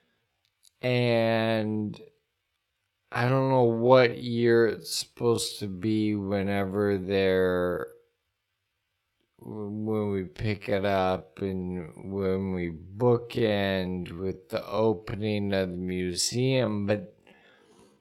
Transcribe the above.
and I don't know what year it's supposed to be. Whenever they're when we pick it up and when we bookend with the opening of the museum, but